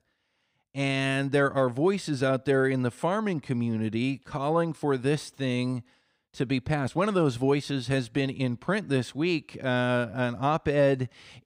And there are voices out there in the farming community calling for this thing to be passed. One of those voices has been in print this week, uh, an op ed